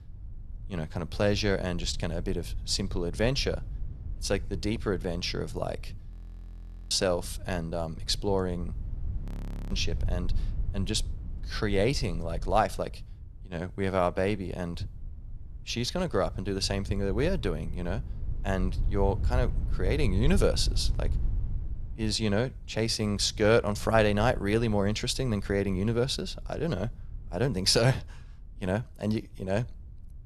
you know kind of pleasure and just kind of a bit of simple adventure it's like the deeper adventure of like yourself and um, exploring relationship and and just creating like life like you know we have our baby and she's going to grow up and do the same thing that we are doing you know and you're kind of creating universes like is you know chasing skirt on Friday night really more interesting than creating universes? I don't know. I don't think so. you know, and you you know,